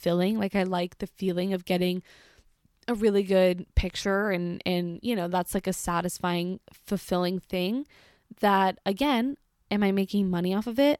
Like I like the feeling of getting a really good picture, and and you know that's like a satisfying, fulfilling thing that again am i making money off of it